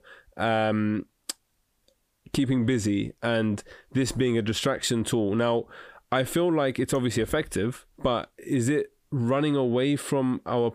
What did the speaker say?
um, keeping busy and this being a distraction tool. Now, I feel like it's obviously effective, but is it running away from our